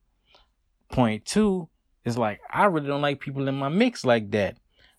point two is like i really don't like people in my mix like that